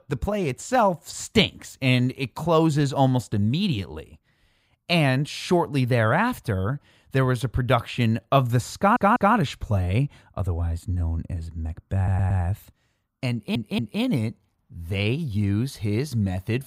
the play itself stinks and it closes almost immediately. And shortly thereafter, there was a production of the Scottish play, otherwise known as Macbeth. And in it, they use his method